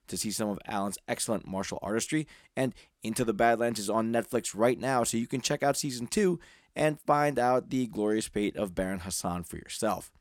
to see some of Alan's excellent martial artistry. And Into the Badlands is on Netflix right now, so you can check out season two and find out the glorious fate of baron hassan for yourself